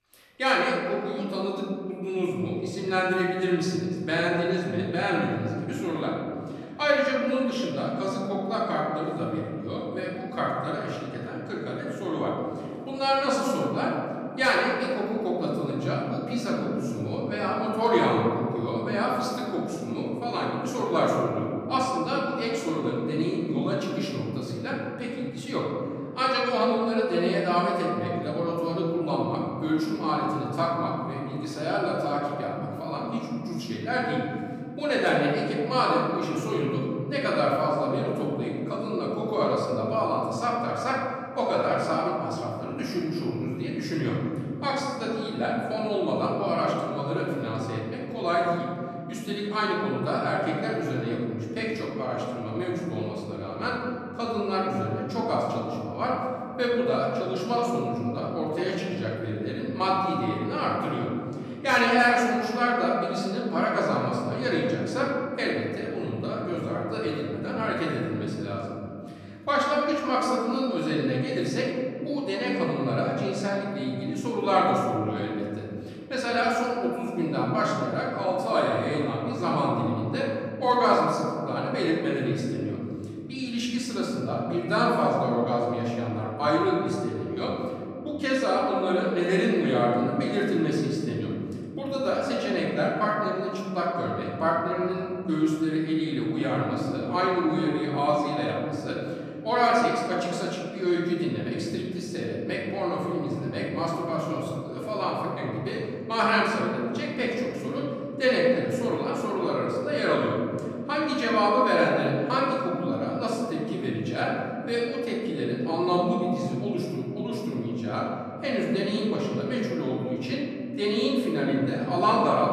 Yani kokuyu tanıdık buldunuz mu, isimlendirebilir misiniz, beğendiniz mi, beğenmediniz gibi sorular. Ayrıca bunun dışında kazı kokla kartları da veriliyor ve bu kartlara eşlik eden 40 adet soru var. Bunlar nasıl sorular? Yani bir koku koklatılınca bu pizza kokusu mu veya motor yağı mı kokuyor veya fıstık kokusu mu falan gibi sorular soruluyor. Aslında bu ek soruların deneyin yola çıkış noktasıyla pek ilgisi yok. Ancak o hanımları deneye davet etmek, laboratuvarı kullanmak, ölçüm aletini takmak ve bilgisayarla takip yapmak falan hiç ucuz şeyler değil. Bu nedenle ekip madem bu işe soyunduk ne kadar fazla veri toplayıp kadınla koku arasında bağlantı saptarsak o kadar sabit masrafları düşürmüş oluruz diye düşünüyor. Haksız da değiller fon olmadan bu araştırmaları finanse etmek kolay değil. Üstelik aynı konuda erkekler üzerine yapılmış pek çok araştırma mevcut olmasına rağmen kadınlar üzerine çok az çalışma var ve bu da çalışma sonucunda ortaya çıkacak verilerin maddi değerini arttırıyor. Yani eğer sonuçlar da birisinin para kazanmasına yarayacaksa elbette bunun da göz ardı edilmeden hareket edilmesi lazım. Başlangıç maksadının özeline gelirsek bu denek hanımlara cinsellikle ilgili sorular da soruluyor elbette. Mesela son 30 günden başlayarak 6 aya yayılan bir zaman diliminde orgazm sıklıklarını belirtmeleri isteniyor. Bir ilişki sırasında birden fazla orgazm yaşayanlar ayrı listeleniyor. Bu keza onları nelerin uyardığının belirtilmesi isteniyor. Burada da seçenekler partnerini çıplak görmek, partnerinin göğüsleri eliyle uyarması, aynı uyarıyı ağzıyla yapması, oral seks, açık saçık bir öykü dinlemek, striptiz seyretmek, porno film izlemek, mastürbasyon sıklığı falan filan gibi mahrem sayılabilecek pek çok soru deneklere sorulan sorular arasında yer alıyor hangi cevabı verenlerin hangi kokulara nasıl tepki vereceği ve bu tepkilerin anlamlı bir dizi oluşturup oluşturmayacağı henüz deneyin başında meçhul olduğu için deneyin finalinde alan